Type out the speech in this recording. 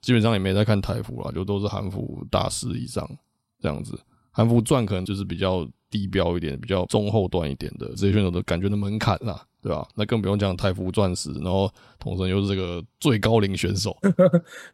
基本上也没在看台服啦，就都是韩服大师以上这样子。韩服钻可能就是比较低标一点、比较中后段一点的职业选手的感觉的门槛了，对吧？那更不用讲台服钻石，然后同时又是这个最高龄选手，